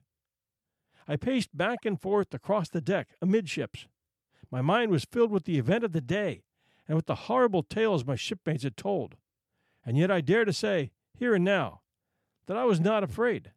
I paced back and forth across the deck amidships. My mind was filled with the event of the day and with the horrible tales my shipmates had told. And yet I dare to say, here and now, that I was not afraid.